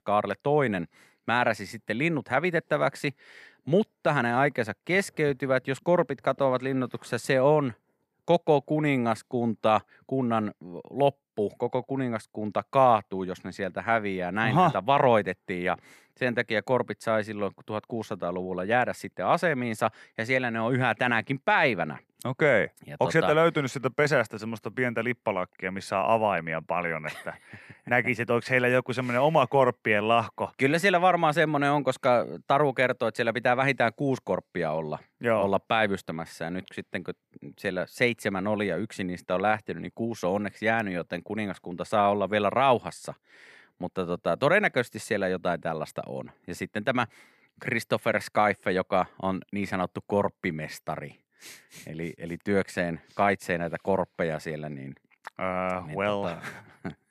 Karle II määräsi sitten linnut hävitettäväksi, mutta hänen aikansa keskeytyvät. Jos korpit katoavat linnoituksessa, se on koko kuningaskunta, kunnan loppu. Koko kuningaskunta kaatuu, jos ne sieltä häviää. Näin niitä varoitettiin ja sen takia korpit sai silloin 1600-luvulla jäädä sitten asemiinsa ja siellä ne on yhä tänäkin päivänä. Okei. Onko tota... sieltä löytynyt sitä pesästä semmoista pientä lippalakkia, missä on avaimia paljon, että näkisi, että onko heillä joku semmoinen oma korppien lahko? Kyllä siellä varmaan semmoinen on, koska Taru kertoo, että siellä pitää vähintään kuus korppia olla, olla päivystämässä. Ja nyt sitten kun siellä seitsemän oli ja yksi niistä on lähtenyt, niin kuusi on onneksi jäänyt, joten kuningaskunta saa olla vielä rauhassa. Mutta tota, todennäköisesti siellä jotain tällaista on. Ja sitten tämä Christopher Skyffe, joka on niin sanottu korppimestari. Eli, eli työkseen kaitsee näitä korppeja siellä niin. niin, uh, well. tota,